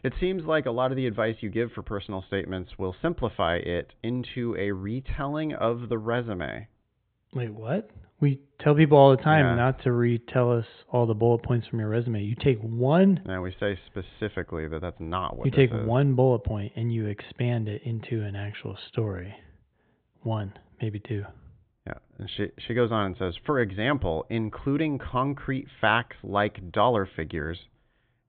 It seems like a lot of the advice you give for personal statements will simplify it into a retelling of the resume wait what we tell people all the time yeah. not to retell us all the bullet points from your resume you take one and we say specifically that that's not what you this take is. one bullet point and you expand it into an actual story one maybe two. yeah and she she goes on and says for example including concrete facts like dollar figures